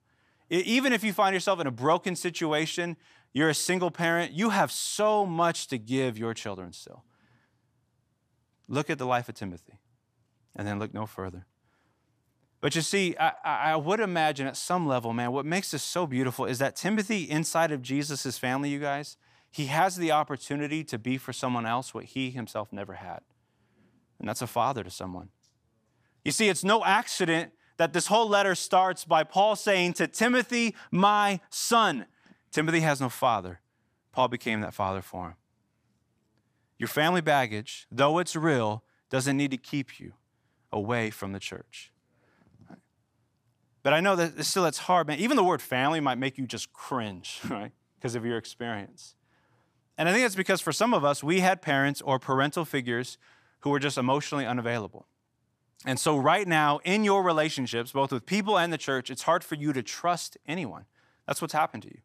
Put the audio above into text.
Even if you find yourself in a broken situation, you're a single parent, you have so much to give your children still. Look at the life of Timothy. And then look no further. But you see, I, I would imagine at some level, man, what makes this so beautiful is that Timothy inside of Jesus' family, you guys, he has the opportunity to be for someone else what he himself never had. And that's a father to someone. You see, it's no accident that this whole letter starts by Paul saying to Timothy, my son, Timothy has no father. Paul became that father for him. Your family baggage, though it's real, doesn't need to keep you. Away from the church. But I know that it's still it's hard, man. Even the word family might make you just cringe, right? Because of your experience. And I think that's because for some of us, we had parents or parental figures who were just emotionally unavailable. And so right now, in your relationships, both with people and the church, it's hard for you to trust anyone. That's what's happened to you.